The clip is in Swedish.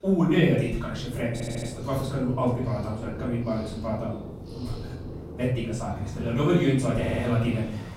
onödigt kanske främst. Att varför ska du nog alltid prata om sådant? Kan vi bara liksom prata om vettiga saker istället. Och då var det ju inte så att jag hela tiden